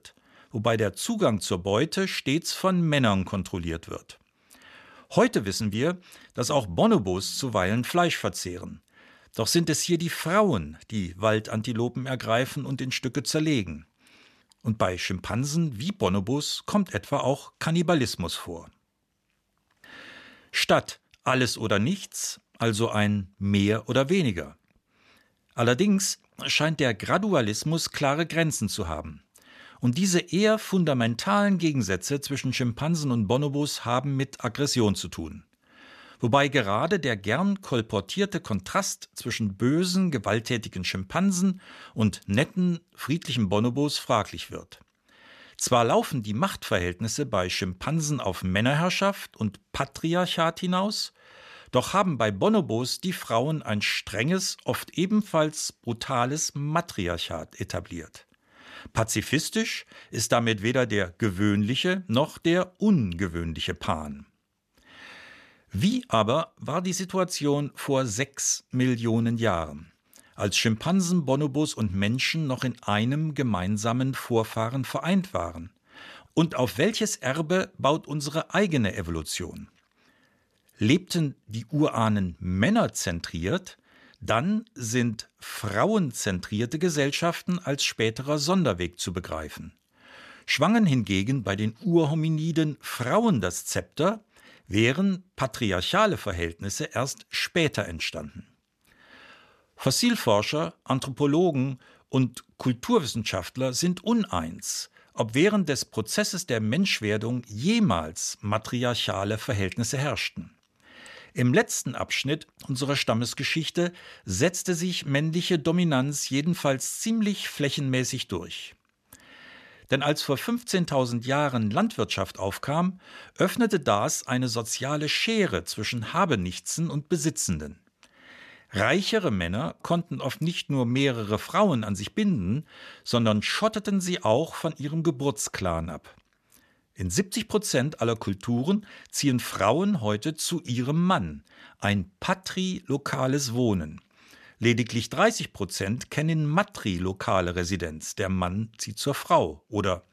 wobei der Zugang zur Beute stets von Männern kontrolliert wird. Heute wissen wir, dass auch Bonobos zuweilen Fleisch verzehren. Doch sind es hier die Frauen, die Waldantilopen ergreifen und in Stücke zerlegen. Und bei Schimpansen wie Bonobos kommt etwa auch Kannibalismus vor. Statt alles oder nichts, also ein mehr oder weniger. Allerdings scheint der Gradualismus klare Grenzen zu haben. Und diese eher fundamentalen Gegensätze zwischen Schimpansen und Bonobos haben mit Aggression zu tun. Wobei gerade der gern kolportierte Kontrast zwischen bösen, gewalttätigen Schimpansen und netten, friedlichen Bonobos fraglich wird. Zwar laufen die Machtverhältnisse bei Schimpansen auf Männerherrschaft und Patriarchat hinaus, doch haben bei Bonobos die Frauen ein strenges, oft ebenfalls brutales Matriarchat etabliert. Pazifistisch ist damit weder der gewöhnliche noch der ungewöhnliche Pan. Wie aber war die Situation vor sechs Millionen Jahren, als Schimpansen, Bonobos und Menschen noch in einem gemeinsamen Vorfahren vereint waren? Und auf welches Erbe baut unsere eigene Evolution? Lebten die Urahnen männerzentriert, dann sind frauenzentrierte Gesellschaften als späterer Sonderweg zu begreifen. Schwangen hingegen bei den Urhominiden Frauen das Zepter, wären patriarchale Verhältnisse erst später entstanden. Fossilforscher, Anthropologen und Kulturwissenschaftler sind uneins, ob während des Prozesses der Menschwerdung jemals matriarchale Verhältnisse herrschten. Im letzten Abschnitt unserer Stammesgeschichte setzte sich männliche Dominanz jedenfalls ziemlich flächenmäßig durch. Denn als vor 15.000 Jahren Landwirtschaft aufkam, öffnete das eine soziale Schere zwischen Habenichtsen und Besitzenden. Reichere Männer konnten oft nicht nur mehrere Frauen an sich binden, sondern schotteten sie auch von ihrem Geburtsklan ab. In 70 Prozent aller Kulturen ziehen Frauen heute zu ihrem Mann, ein patri-lokales Wohnen. Lediglich 30 Prozent kennen matrilokale Residenz, der Mann zieht zur Frau, oder